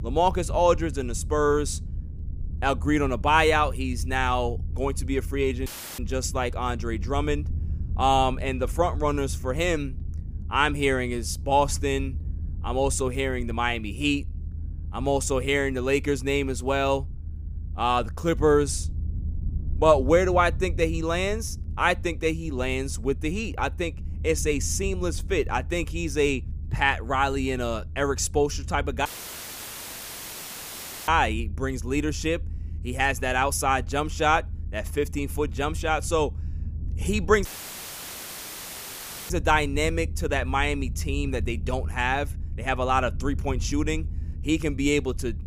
Lamarcus Aldridge and the Spurs agreed on a buyout. He's now going to be a free agent, just like Andre Drummond. Um, and the front runners for him, I'm hearing, is Boston. I'm also hearing the Miami Heat. I'm also hearing the Lakers' name as well, uh, the Clippers. But where do I think that he lands? I think that he lands with the Heat. I think it's a seamless fit. I think he's a Pat Riley and a Eric Spoelstra type of guy. He brings leadership. He has that outside jump shot, that 15 foot jump shot. So he brings a dynamic to that Miami team that they don't have. They have a lot of three point shooting. He can be able to,